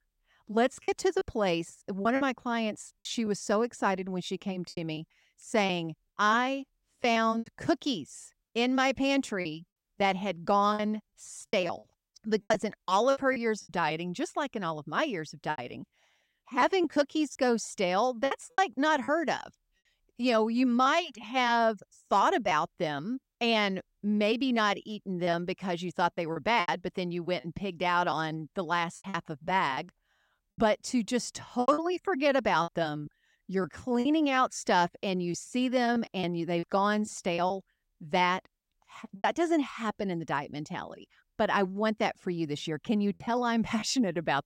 Let's get to the place. One of my clients, she was so excited when she came to me saying, "I found cookies in my pantry that had gone stale." Because in all of her years of dieting, just like in all of my years of dieting, having cookies go stale, that's like not heard of. You know, you might have thought about them and maybe not eaten them because you thought they were bad, but then you went and pigged out on the last half of bag but to just totally forget about them you're cleaning out stuff and you see them and you, they've gone stale that that doesn't happen in the diet mentality but i want that for you this year can you tell i'm passionate